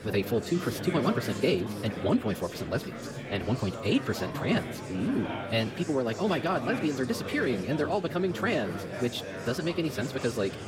with a full 2 per, 2.1% gays and 1.4% lesbians and 1.8% trans. Ooh. And people were like, "Oh my god, lesbians are disappearing and they're all becoming trans," which doesn't make any sense because like